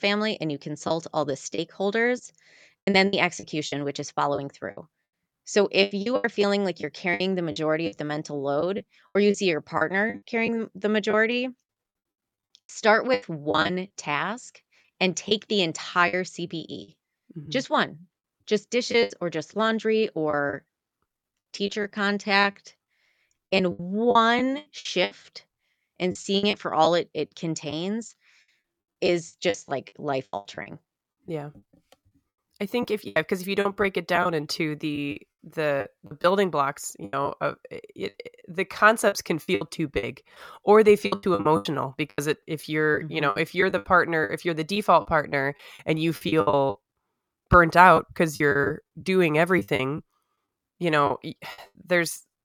and you consult all the stakeholders, and then the execution, which is following through. So, if you are feeling like you're carrying the majority of the mental load, or you see your partner carrying the majority, start with one task and take the entire CPE, mm-hmm. just one, just dishes, or just laundry, or teacher contact, and one shift. And seeing it for all it, it contains is just like life altering yeah I think if yeah because if you don't break it down into the the the building blocks you know uh, it, it the concepts can feel too big or they feel too emotional because it if you're mm-hmm. you know if you're the partner if you're the default partner and you feel burnt out because you're doing everything you know y- there's